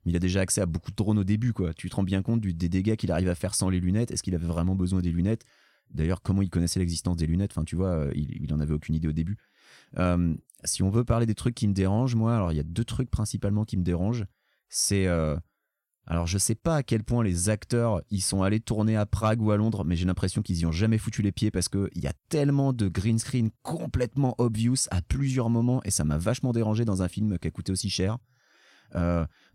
Mais il a déjà accès à beaucoup de drones au début, quoi. Tu te rends bien compte du des dégâts qu'il arrive à faire sans les lunettes. Est-ce qu'il avait vraiment besoin des lunettes D'ailleurs, comment il connaissait l'existence des lunettes Enfin, tu vois, il, il en avait aucune idée au début. Euh, si on veut parler des trucs qui me dérangent, moi, alors il y a deux trucs principalement qui me dérangent. C'est euh, alors, je sais pas à quel point les acteurs ils sont allés tourner à Prague ou à Londres, mais j'ai l'impression qu'ils y ont jamais foutu les pieds parce qu'il y a tellement de green screen complètement obvious à plusieurs moments et ça m'a vachement dérangé dans un film qui a coûté aussi cher. Euh,